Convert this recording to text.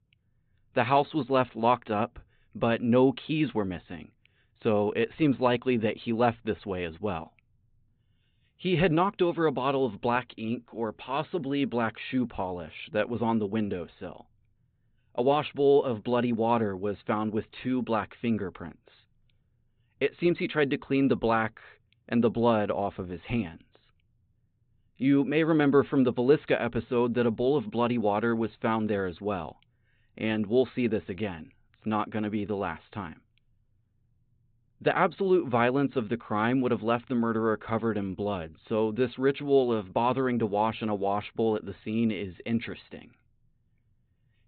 The house was left locked up, but no keys were missing. So it seems likely that he left this way as well. He had knocked over a bottle of black ink or possibly black shoe polish that was on the windowsill. A wash bowl of bloody water was found with two black fingerprints. It seems he tried to clean the black and the blood off of his hands. You may remember from the Velisca episode that a bowl of bloody water was found there as well. And we'll see this again. It's not going to be the last time. The absolute violence of the crime would have left the murderer covered in blood, so this ritual of bothering to wash in a washbowl at the scene is interesting.